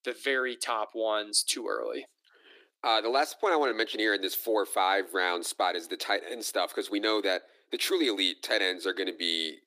the very top ones too early. Uh, the last point I want to mention here in this four or five round spot is the tight end stuff, because we know that the truly elite tight ends are going to be